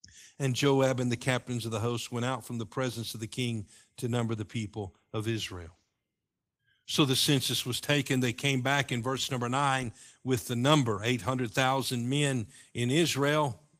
And Joab and the captains of the host went out from the presence of the king to number the people of Israel. So the census was taken. They came back in verse number 9 with the number 800,000 men in Israel.